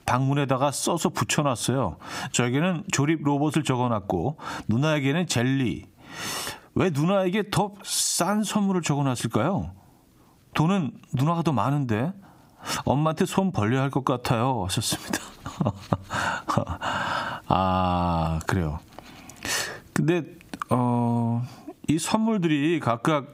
방문에다가 써서 붙여놨어요. 저에게는 조립 로봇을 적어놨고, 누나에게는 젤리. 왜 누나에게 더싼 선물을 적어놨을까요? 돈은 누나가 더 많은데, 엄마한테 손 벌려야 할것 같아요. 하셨습니다. 아, 그래요. 근데, 어, 이 선물들이 각각,